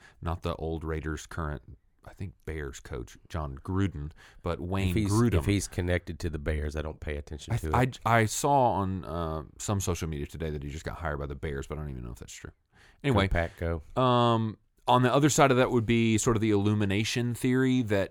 not the old Raiders' current. I think Bears coach John Gruden, but Wayne Gruden. If he's connected to the Bears, I don't pay attention to I, it. I, I saw on uh, some social media today that he just got hired by the Bears, but I don't even know if that's true. Anyway, go, Pat, go. Um on the other side of that would be sort of the illumination theory